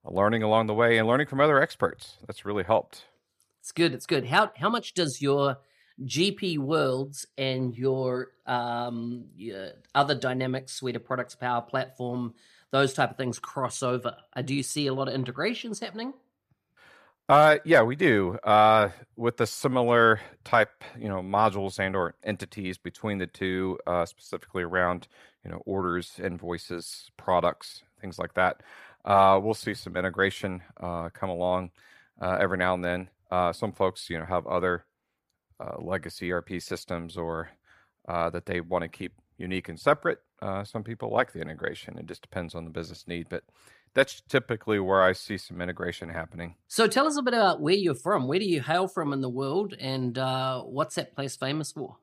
learning along the way and learning from other experts that's really helped it's good it's good how how much does your GP Worlds and your, um, your other Dynamics Suite of products, Power Platform, those type of things cross over. Uh, do you see a lot of integrations happening? Uh Yeah, we do. Uh With the similar type, you know, modules and/or entities between the two, uh, specifically around you know orders, invoices, products, things like that. Uh, we'll see some integration uh, come along uh, every now and then. Uh, some folks, you know, have other. Uh, legacy RP systems, or uh, that they want to keep unique and separate. Uh, some people like the integration. It just depends on the business need, but that's typically where I see some integration happening. So tell us a bit about where you're from. Where do you hail from in the world? And uh, what's that place famous for?